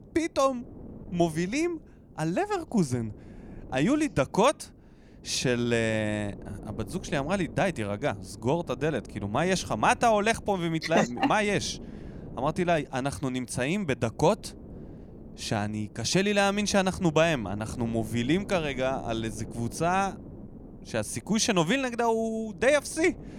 פתאום מובילים על לברקוזן. היו לי דקות של... הבת זוג שלי אמרה לי, די, תירגע, סגור את הדלת. כאילו, מה יש לך? מה אתה הולך פה ומתלהג? מה יש? אמרתי לה, אנחנו נמצאים בדקות שאני... קשה לי להאמין שאנחנו בהן. אנחנו מובילים כרגע על איזו קבוצה שהסיכוי שנוביל נגדה הוא די אפסי.